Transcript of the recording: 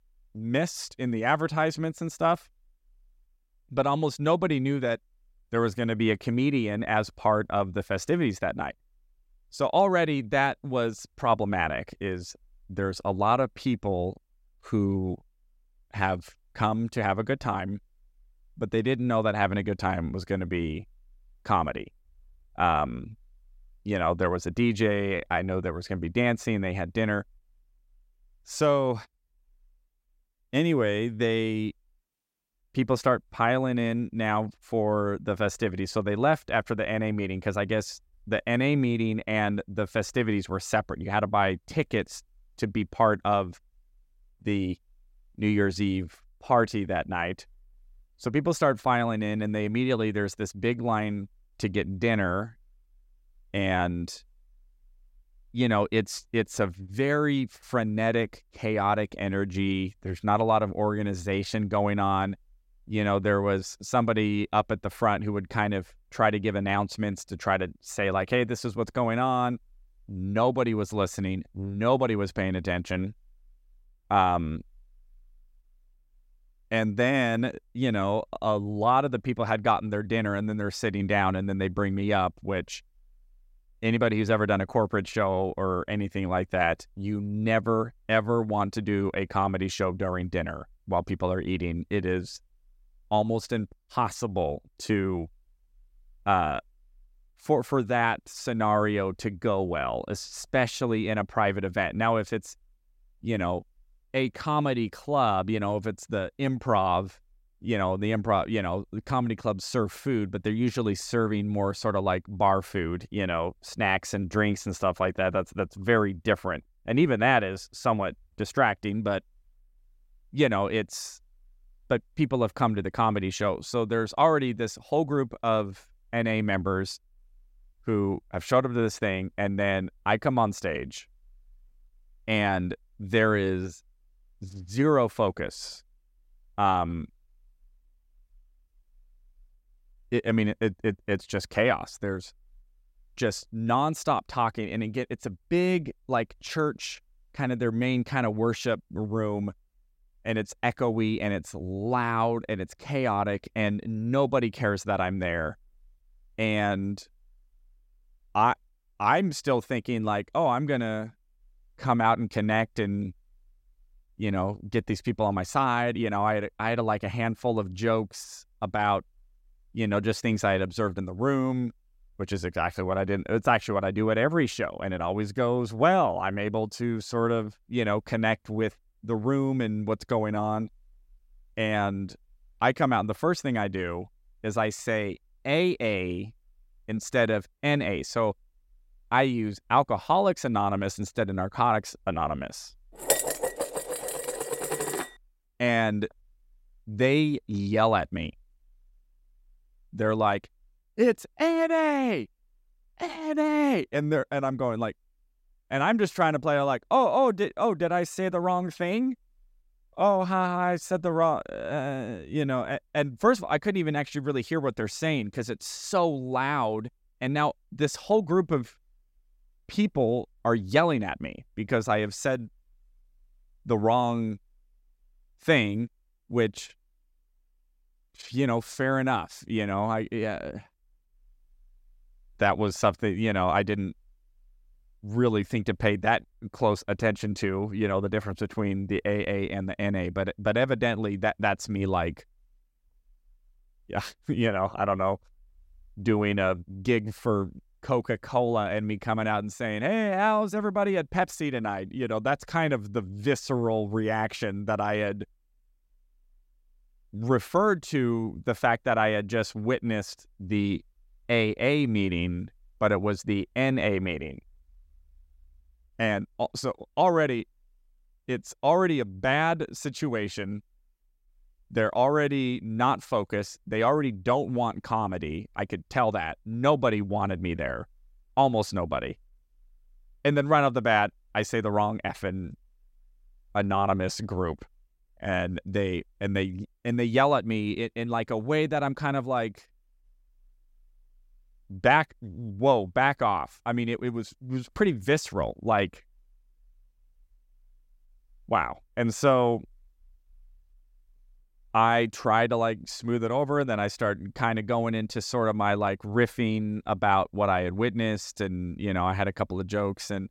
missed in the advertisements and stuff, but almost nobody knew that there was going to be a comedian as part of the festivities that night. So already that was problematic is there's a lot of people who have come to have a good time, but they didn't know that having a good time was going to be comedy. Um, you know, there was a DJ. I know there was going to be dancing. They had dinner. So, anyway, they people start piling in now for the festivities. So, they left after the NA meeting because I guess the NA meeting and the festivities were separate. You had to buy tickets to be part of the New Year's Eve party that night. So people start filing in and they immediately there's this big line to get dinner and you know it's it's a very frenetic chaotic energy. There's not a lot of organization going on. You know, there was somebody up at the front who would kind of try to give announcements to try to say like hey this is what's going on. Nobody was listening. Nobody was paying attention. Um, and then, you know, a lot of the people had gotten their dinner and then they're sitting down and then they bring me up, which anybody who's ever done a corporate show or anything like that, you never, ever want to do a comedy show during dinner while people are eating. It is almost impossible to, uh, for, for that scenario to go well especially in a private event now if it's you know a comedy club you know if it's the improv you know the improv you know the comedy clubs serve food but they're usually serving more sort of like bar food you know snacks and drinks and stuff like that that's that's very different and even that is somewhat distracting but you know it's but people have come to the comedy show so there's already this whole group of NA members who have showed up to this thing and then i come on stage and there is zero focus um it, i mean it, it it's just chaos there's just nonstop talking and it get, it's a big like church kind of their main kind of worship room and it's echoey and it's loud and it's chaotic and nobody cares that i'm there and I I'm still thinking like, oh, I'm gonna come out and connect and you know, get these people on my side. You know, I had, I had a, like a handful of jokes about, you know, just things I had observed in the room, which is exactly what I didn't. It's actually what I do at every show. And it always goes, well, I'm able to sort of, you know, connect with the room and what's going on. And I come out and the first thing I do is I say AA, instead of NA. So I use Alcoholics Anonymous instead of Narcotics Anonymous. And they yell at me. They're like, it's ANA, A-N-A! And they and I'm going like, and I'm just trying to play I'm like, oh oh did, oh, did I say the wrong thing? oh hi i said the wrong uh, you know and, and first of all i couldn't even actually really hear what they're saying cuz it's so loud and now this whole group of people are yelling at me because i have said the wrong thing which you know fair enough you know i yeah that was something you know i didn't really think to pay that close attention to you know the difference between the aa and the na but but evidently that that's me like yeah you know i don't know doing a gig for coca-cola and me coming out and saying hey how's everybody at pepsi tonight you know that's kind of the visceral reaction that i had referred to the fact that i had just witnessed the aa meeting but it was the na meeting and so already it's already a bad situation they're already not focused they already don't want comedy i could tell that nobody wanted me there almost nobody and then right off the bat i say the wrong effing anonymous group and they and they and they yell at me in like a way that i'm kind of like back whoa back off i mean it it was, it was pretty visceral like wow and so i tried to like smooth it over and then i started kind of going into sort of my like riffing about what i had witnessed and you know i had a couple of jokes and